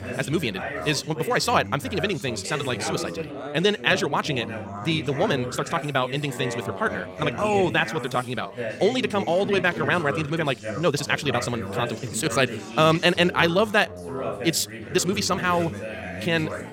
as the movie ended is when, before I saw it I'm thinking of ending things sounded like suicide to me and then as you're watching it the the woman starts talking about ending things with her partner and I'm like oh that's what they're talking about only to come all the way back around where at the end of the movie I'm like no this is actually about someone contemplating suicide Um and, and I love that it's this movie somehow can